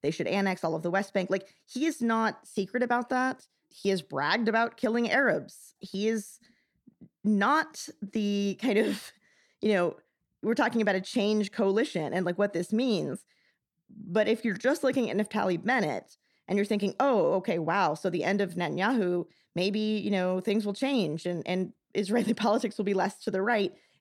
they should annex all of the West Bank. Like, he is not secret about that. He has bragged about killing Arabs. He is not the kind of, you know, we're talking about a change coalition and like what this means. But if you're just looking at Naftali Bennett and you're thinking, oh, okay, wow, so the end of Netanyahu, maybe, you know, things will change and, and Israeli politics will be less to the right.